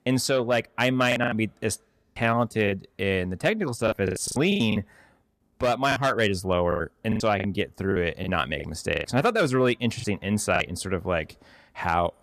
And so like I might not be as talented in the technical stuff as Celine, but my heart rate is lower. And so I can get through it and not make mistakes. And I thought that was a really interesting insight in sort of like how